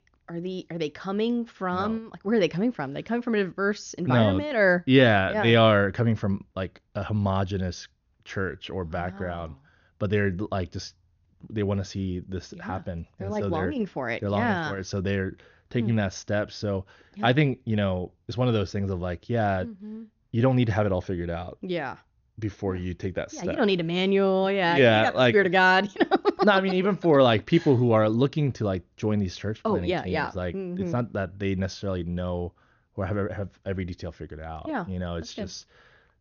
are they are they coming from no. like where are they coming from? They come from a diverse environment no. or yeah, yeah, they are coming from like a homogenous church or background, oh. but they're like just they wanna see this yeah. happen. They're and like so longing they're, for it. They're yeah. longing for it. So they're taking mm. that step. So yeah. I think, you know, it's one of those things of like, yeah, mm-hmm. you don't need to have it all figured out. Yeah. Before you take that yeah, step, you don't need a manual. Yeah, yeah, you got like the spirit of God, you know. no, I mean, even for like people who are looking to like join these church, planning oh yeah, teams, yeah, like mm-hmm. it's not that they necessarily know or have have every detail figured out. Yeah, you know, it's that's just